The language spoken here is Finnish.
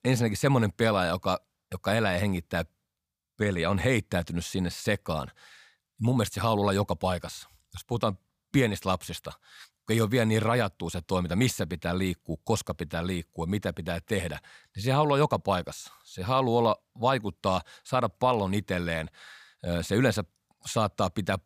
Ensinnäkin semmoinen pelaaja, joka, joka elää ja hengittää peliä, on heittäytynyt sinne sekaan. Mun mielestä se haluaa olla joka paikassa. Jos puhutaan pienistä lapsista kun ei ole vielä niin rajattu se toiminta, missä pitää liikkua, koska pitää liikkua, mitä pitää tehdä, niin se haluaa joka paikassa. Se haluaa olla, vaikuttaa, saada pallon itselleen. Se yleensä saattaa pitää